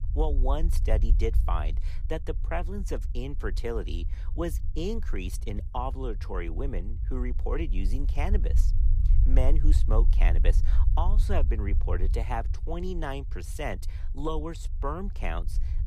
Well, one study did find that the prevalence of infertility was increased in ovulatory women who reported using cannabis. Men who smoke cannabis also have been reported to have 29% lower sperm counts